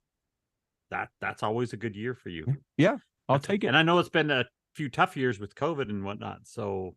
That that's always a good year for you. Yeah. I'll that's take a, it, and I know it's been a few tough years with COVID and whatnot. So